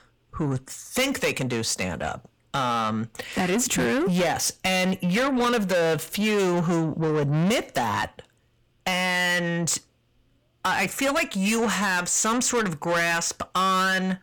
who think they can do stand up um That is true th- Yes and you're one of the few who will admit that and i feel like you have some sort of grasp on